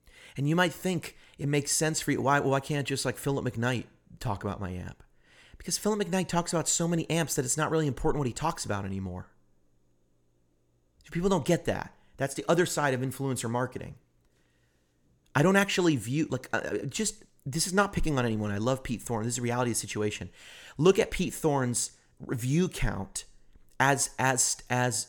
And you might think it makes sense for you. Why, well, why can't just like Philip McKnight talk about my amp, Because Philip McKnight talks about so many amps that it's not really important what he talks about anymore. So people don't get that. That's the other side of influencer marketing i don't actually view like uh, just this is not picking on anyone i love pete Thorne. this is a reality situation look at pete Thorne's review count as as as